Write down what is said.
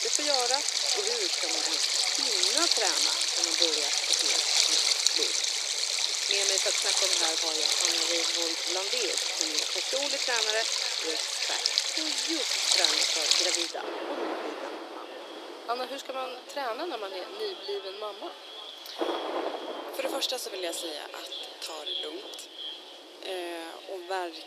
får göra? Och hur ska man ens hinna träna när man börjat ett helt nytt liv? Med mig för att snacka om det här har jag Anna Reinhold Landeus som är personlig tränare och expert på just träning för gravida och nyblivna mammor. Anna, hur ska man träna när man är nybliven mamma? För det första så vill jag säga att ta det lugnt. Eh, och